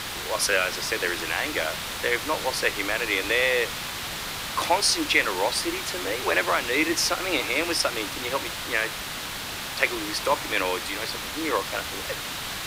also, as I said, there is an anger. They have not lost their humanity and their constant generosity to me. Whenever I needed something, a hand with something, can you help me, you know, take a look at this document or do you know someone here or kind of